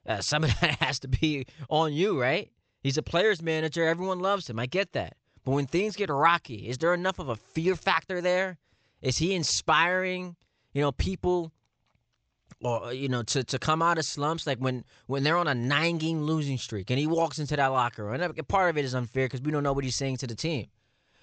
Uh, some of that has to be on you, right? He's a player's manager. Everyone loves him. I get that. But when things get rocky, is there enough of a fear factor there? is he inspiring you know people or you know to, to come out of slumps like when when they're on a nine game losing streak and he walks into that locker room. and part of it is unfair because we don't know what he's saying to the team